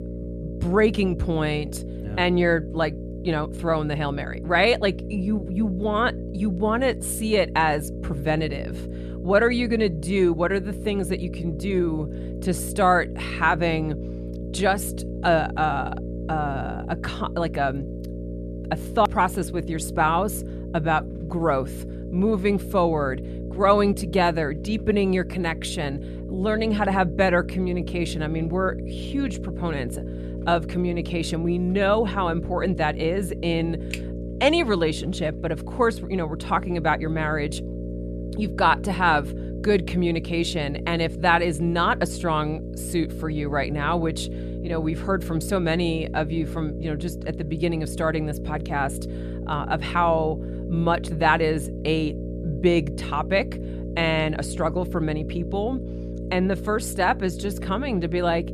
breaking point yeah. and you're like. You know, throw in the Hail Mary, right? Like you, you want you want to see it as preventative. What are you gonna do? What are the things that you can do to start having just a, a a a like a a thought process with your spouse about growth, moving forward, growing together, deepening your connection, learning how to have better communication. I mean, we're huge proponents of communication we know how important that is in any relationship but of course you know we're talking about your marriage you've got to have good communication and if that is not a strong suit for you right now which you know we've heard from so many of you from you know just at the beginning of starting this podcast uh, of how much that is a big topic and a struggle for many people and the first step is just coming to be like